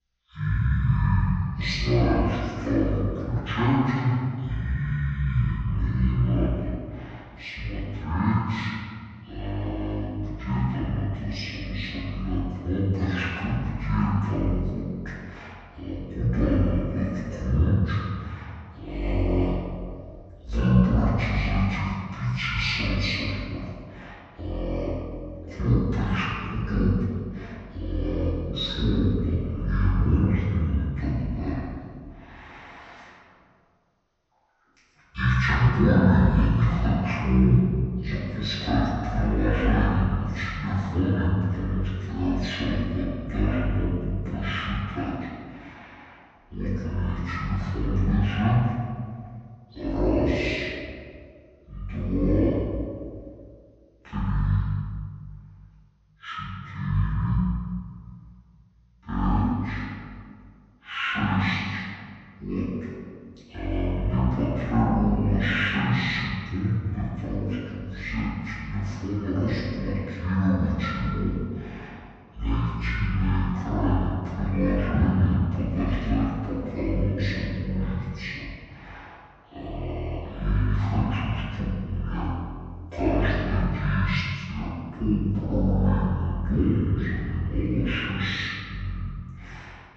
и знаю, что там выключатель, и мне не надо смотреть где там эта сенсорная кнопочка, где там вот, куда надо ткнуть, выбрать из этих пяти сенсорных кнопочек удоб, условно мне нужную и так далее. И тем более я не хочу запускать приложение на телефоне, потому что я вот сейчас даже могу посчитать. Вот у меня телефон лежит, Раз, два, три, четыре, пять, шесть. Вот. Мне потребовалось 6 секунд для того, чтобы взять телефон, разблокировать его, найти на экране приложение, подождать, пока оно загрузится. Я не хочу, чтобы у меня каждое действие по управлению домом занимало